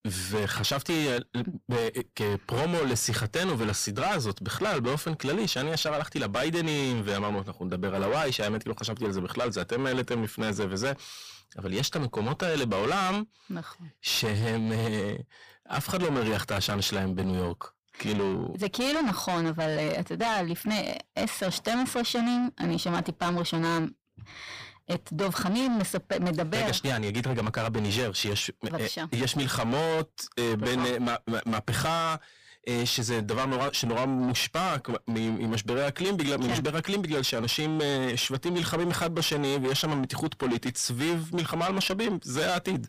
וחשבתי, כפרומו לשיחתנו ולסדרה הזאת בכלל, באופן כללי, שאני ישר הלכתי לביידנים ואמרנו, אנחנו נדבר על הוואי, שהאמת היא לא חשבתי על זה בכלל, זה אתם העליתם לפני זה וזה. אבל יש את המקומות האלה בעולם, נכון. שהם, אף אחד לא מריח את העשן שלהם בניו יורק. כאילו זה כאילו נכון אבל uh, אתה יודע לפני 10-12 שנים אני שמעתי פעם ראשונה את דוב חנין מספ... מדבר. רגע שנייה אני אגיד רגע מה קרה בניג'ר שיש uh, מלחמות uh, בין uh, מה, מה, מהפכה uh, שזה דבר נורא, שנורא מושפע ממשברי אקלים שם. בגלל שאנשים uh, שבטים נלחמים אחד בשני ויש שם מתיחות פוליטית סביב מלחמה על משאבים זה העתיד.